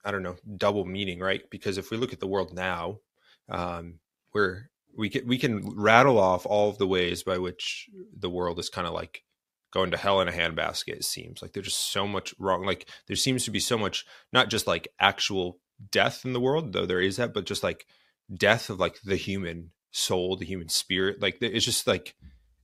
i don't know double meaning right because if we look at the world now um we we can we can rattle off all of the ways by which the world is kind of like going to hell in a handbasket it seems like there's just so much wrong like there seems to be so much not just like actual death in the world though there is that but just like death of like the human soul the human spirit like it's just like